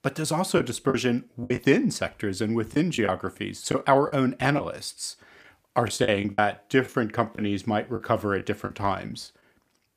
But there's also dispersion within sectors and within geographies. So, our own analysts are saying that different companies might recover at different times.